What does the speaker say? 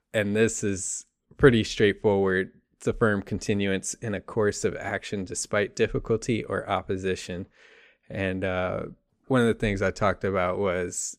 and this is pretty straightforward. It's a firm continuance in a course of action despite difficulty or opposition, and uh, one of the things I talked about was